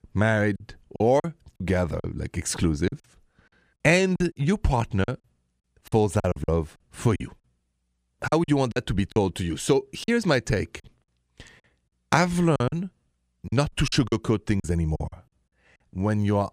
married or together, like exclusive, and your partner falls out of love for you. How would you want that to be told to you? So here's my take. I've learned not to sugarcoat things anymore. When you are